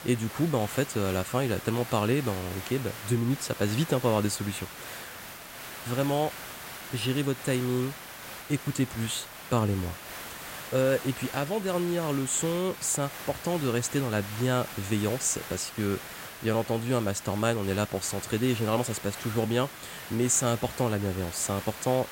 Et du coup, ben bah, en fait à la fin, il a tellement parlé ben bah, OK, ben bah, 2 minutes ça passe vite hein, pour avoir des solutions. Vraiment, gérez votre timing, écoutez plus, parlez moins. Euh, et puis avant dernière leçon, c'est important de rester dans la bienveillance parce que, bien entendu, un mastermind, on est là pour s'entraider. Et Généralement, ça se passe toujours bien, mais c'est important la bienveillance. C'est important.